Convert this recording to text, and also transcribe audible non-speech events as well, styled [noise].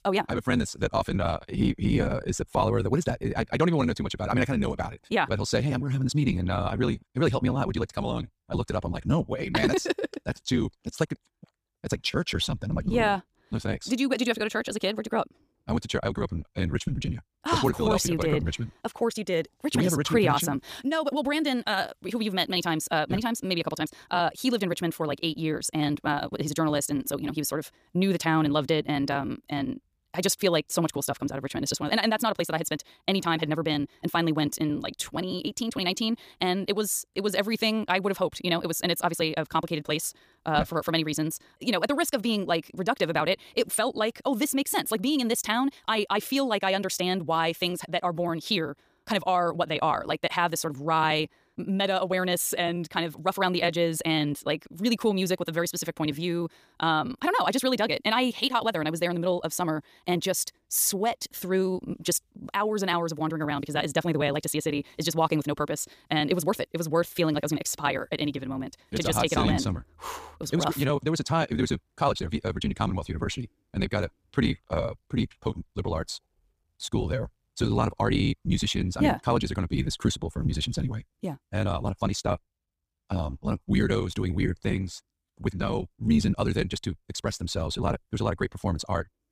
oh, yeah. I have a friend that that often uh, he he uh, is a follower. That what is that? I I don't even want to know too much about it. I mean, I kind of know about it. Yeah. But he'll say, "Hey, I'm we're having this meeting, and uh, I really it really helped me a lot. Would you like to come along?" I looked it up. I'm like, "No way, man. That's [laughs] that's too." It's like a, it's like church or something. I'm like, oh, yeah. No thanks. Did you did you have to go to church as a kid? Where'd you grow up? I went to church. I grew up in, in Richmond, Virginia. Oh, I was born in Philadelphia, you but did. I grew up in Richmond. Of course you did. Richmond, did we have is a Richmond pretty connection? awesome. No, but well, Brandon, uh, who you've met many times, uh, yeah. many times, maybe a couple of times, uh, he lived in Richmond for like eight years and uh, he's a journalist. And so, you know, he was sort of knew the town and loved it and um and i just feel like so much cool stuff comes out of Richmond it's just one of the, and and that's not a place that i had spent any time had never been and finally went in like 2018 2019 and it was it was everything i would have hoped you know it was and it's obviously a complicated place uh yeah. for for many reasons you know at the risk of being like reductive about it it felt like oh this makes sense like being in this town i i feel like i understand why things that are born here kind of are what they are like that have this sort of wry meta awareness and kind of rough around the edges and like really cool music with a very specific point of view um, I don't know. I just really dug it, and I hate hot weather. And I was there in the middle of summer, and just sweat through just hours and hours of wandering around because that is definitely the way I like to see a city is just walking with no purpose. And it was worth it. It was worth feeling like I was going to expire at any given moment it's to just a take it all in. in. Summer. It was. It rough. was. You know, there was a time there was a college there, Virginia Commonwealth University. And they've got a pretty uh, pretty potent liberal arts school there. So there's a lot of arty musicians. I yeah. mean colleges are going to be this crucible for musicians anyway. Yeah, and uh, a lot of funny stuff, um, a lot of weirdos doing weird things with no reason other than just to express themselves. So a lot There's a lot of great performance art.